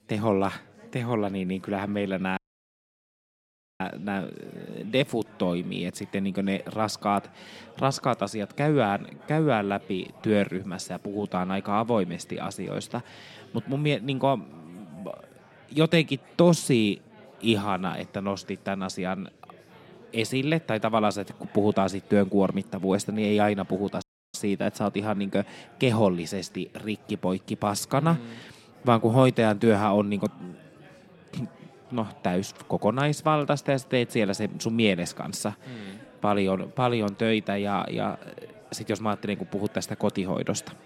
teholla, teholla niin, niin, kyllähän meillä nämä defut toimii, että sitten niinku ne raskaat, raskaat asiat käyään läpi työryhmässä ja puhutaan aika avoimesti asioista, mutta mun mielestä niinku, jotenkin tosi ihana, että nostit tämän asian, Esille, tai tavallaan se, että kun puhutaan siitä työn niin ei aina puhuta siitä, että sä oot ihan niinkö kehollisesti rikki poikki paskana, mm-hmm. vaan kun hoitajan työhän on niinko, no, täys kokonaisvaltaista, ja sit teet siellä se sun kanssa mm-hmm. paljon, paljon, töitä, ja, ja sitten jos mä ajattelin, kun puhut tästä kotihoidosta,